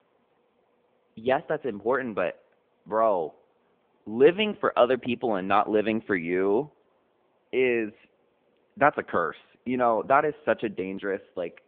yes that's important but bro living for other people and not living for you is that's a curse you know that is such a dangerous like